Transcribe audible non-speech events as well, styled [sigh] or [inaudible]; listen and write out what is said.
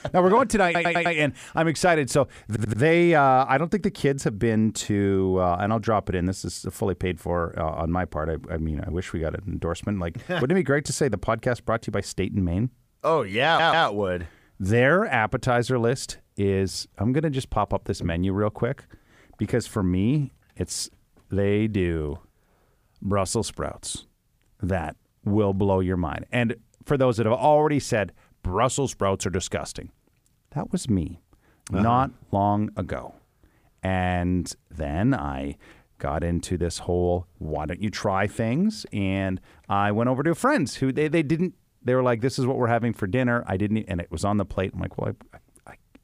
now we're going tonight, and I'm excited. So, they, uh, I don't think the kids have been to, uh, and I'll drop it in. This is fully paid for uh, on my part. I, I mean, I wish we got an endorsement. Like, [laughs] wouldn't it be great to say the podcast brought to you by State and Maine? Oh, yeah, it would. Their appetizer list is, I'm going to just pop up this menu real quick because for me, it's they do Brussels sprouts that will blow your mind. And for those that have already said, Brussels sprouts are disgusting. That was me uh-huh. not long ago. And then I got into this whole, why don't you try things? And I went over to friend's who they, they didn't, they were like, this is what we're having for dinner. I didn't eat. And it was on the plate. I'm like, well, I, I,